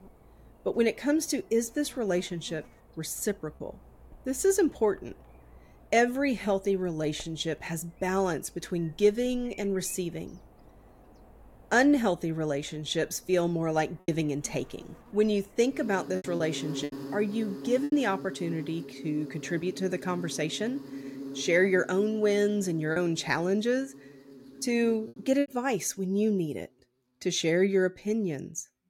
But when it comes to is this relationship reciprocal? This is important. Every healthy relationship has balance between giving and receiving. Unhealthy relationships feel more like giving and taking. When you think about this relationship, are you given the opportunity to contribute to the conversation, share your own wins and your own challenges? To get advice when you need it, to share your opinions,